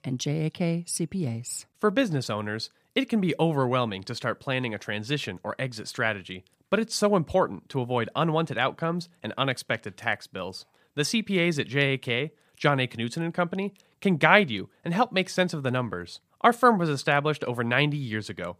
and JAK CPAs. For business owners, it can be overwhelming to start planning a transition or exit strategy. But it's so important to avoid unwanted outcomes and unexpected tax bills. The CPAs at JAK, John A. Knudsen and Company, can guide you and help make sense of the numbers. Our firm was established over 90 years ago,